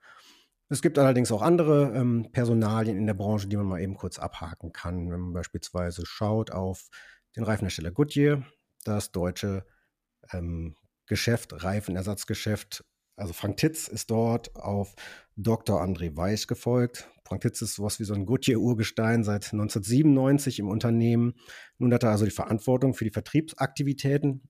Es gibt allerdings auch andere ähm, Personalien in der Branche, die man mal eben kurz abhaken kann. Wenn man beispielsweise schaut auf den Reifenhersteller Goodyear, das deutsche ähm, Geschäft, Reifenersatzgeschäft. Also Frank Titz ist dort auf Dr. André Weiß gefolgt. Frank Titz ist sowas wie so ein Guttier-Urgestein seit 1997 im Unternehmen. Nun hat er also die Verantwortung für die Vertriebsaktivitäten